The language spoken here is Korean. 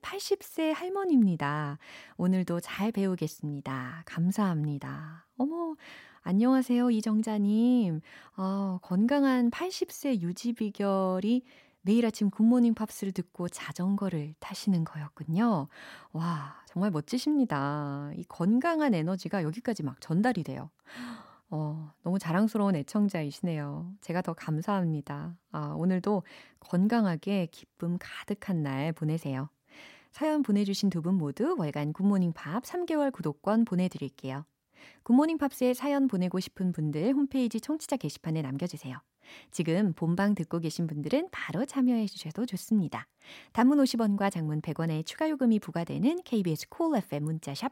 80세 할머니입니다. 오늘도 잘 배우겠습니다. 감사합니다. 어머, 안녕하세요. 이정자님. 어, 건강한 80세 유지 비결이 매일 아침 굿모닝 팝스를 듣고 자전거를 타시는 거였군요. 와, 정말 멋지십니다. 이 건강한 에너지가 여기까지 막 전달이 돼요. 어, 너무 자랑스러운 애청자이시네요. 제가 더 감사합니다. 아, 오늘도 건강하게 기쁨 가득한 날 보내세요. 사연 보내주신 두분 모두 월간 굿모닝 밥 3개월 구독권 보내드릴게요. 굿모닝 밥스에 사연 보내고 싶은 분들 홈페이지 청취자 게시판에 남겨주세요. 지금 본방 듣고 계신 분들은 바로 참여해 주셔도 좋습니다 단문 50원과 장문 1 0 0원의 추가 요금이 부과되는 KBS 콜 cool FM